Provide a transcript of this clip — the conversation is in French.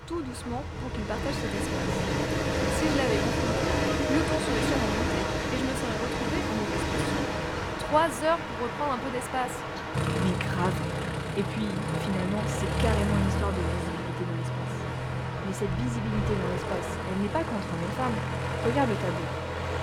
tout doucement pour qu'il partage cet espace. Si je l'avais confronté, le ton serait sûrement monté et je me serais retrouvée en mauvaise posture. Trois heures pour reprendre un peu d'espace. Mais grave Et puis, finalement, c'est carrément une histoire de visibilité dans l'espace. Mais cette visibilité dans l'espace, elle n'est pas qu'entre hommes et femmes. Regarde le tableau.